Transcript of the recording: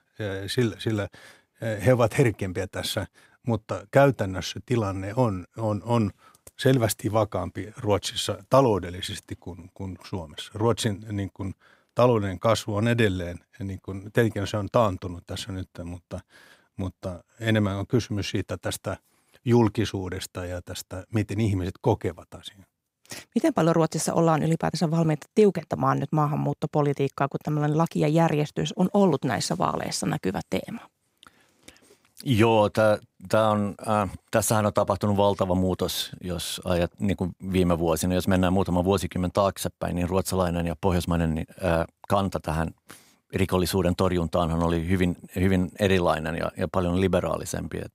Sillä sillä, he ovat herkempiä tässä, mutta käytännössä tilanne on on, on selvästi vakaampi Ruotsissa taloudellisesti kuin, kuin Suomessa. Ruotsin niin kuin Taloudellinen kasvu on edelleen, niin kuin, tietenkin se on taantunut tässä nyt, mutta, mutta enemmän on kysymys siitä tästä julkisuudesta ja tästä, miten ihmiset kokevat asiaa. Miten paljon Ruotsissa ollaan ylipäätänsä valmiita tiukentamaan nyt maahanmuuttopolitiikkaa, kun tämmöinen laki ja järjestys on ollut näissä vaaleissa näkyvä teema? Joo, tää, tää on, äh, tässähän on tapahtunut valtava muutos, jos ajat, niin kuin viime vuosina, jos mennään muutama vuosikymmen taaksepäin, niin ruotsalainen ja pohjoismainen äh, kanta tähän rikollisuuden torjuntaan – oli hyvin, hyvin erilainen ja, ja, paljon liberaalisempi.